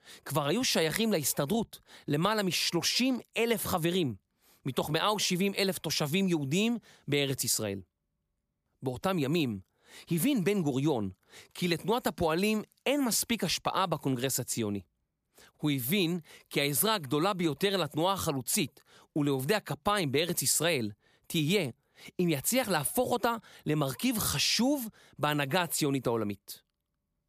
כבר היו שייכים להסתדרות למעלה מ-30,000 חברים. מתוך 170 אלף תושבים יהודים בארץ ישראל. באותם ימים הבין בן גוריון כי לתנועת הפועלים אין מספיק השפעה בקונגרס הציוני. הוא הבין כי העזרה הגדולה ביותר לתנועה החלוצית ולעובדי הכפיים בארץ ישראל תהיה אם יצליח להפוך אותה למרכיב חשוב בהנהגה הציונית העולמית.